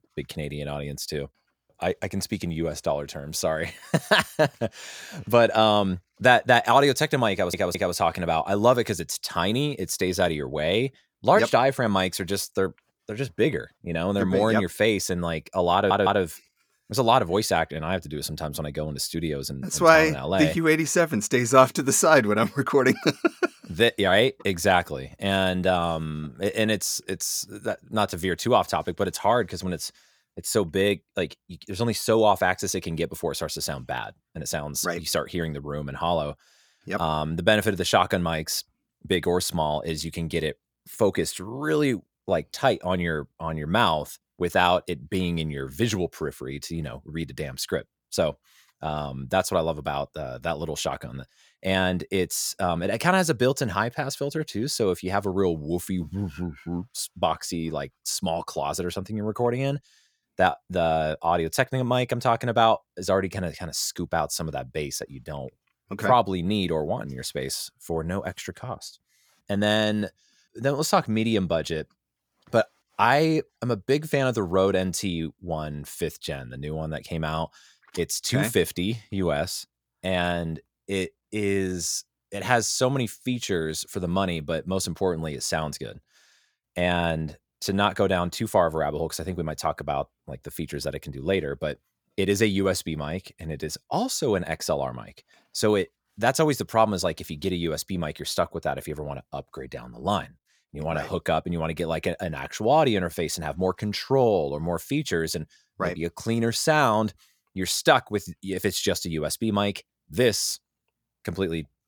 big Canadian audience too. I, I can speak in US dollar terms, sorry. but um that that audio techno mic I was talking about, I love it because it's tiny, it stays out of your way. Large yep. diaphragm mics are just they're they're just bigger, you know, and they're, they're more big, yep. in your face and like a lot of there's a lot of voice acting, and I have to do it sometimes when I go into studios. In, That's in why in LA. the q 87 stays off to the side when I'm recording. the, yeah, right, exactly. And um, and it's it's not to veer too off topic, but it's hard because when it's it's so big, like you, there's only so off-axis it can get before it starts to sound bad, and it sounds like right. You start hearing the room and hollow. Yep. Um, the benefit of the shotgun mics, big or small, is you can get it focused really like tight on your on your mouth. Without it being in your visual periphery to you know read the damn script, so um, that's what I love about the, that little shotgun. And it's um, it, it kind of has a built-in high-pass filter too. So if you have a real woofy, woof, woof, boxy, like small closet or something you're recording in, that the Audio Technica mic I'm talking about is already kind of kind of scoop out some of that bass that you don't okay. probably need or want in your space for no extra cost. And then then let's talk medium budget, but. I am a big fan of the Rode NT1 Fifth Gen, the new one that came out. It's okay. 250 US, and it is—it has so many features for the money. But most importantly, it sounds good. And to not go down too far of a rabbit hole, because I think we might talk about like the features that it can do later. But it is a USB mic, and it is also an XLR mic. So it—that's always the problem—is like if you get a USB mic, you're stuck with that if you ever want to upgrade down the line you want right. to hook up and you want to get like a, an actual audio interface and have more control or more features and right. maybe a cleaner sound you're stuck with if it's just a usb mic this completely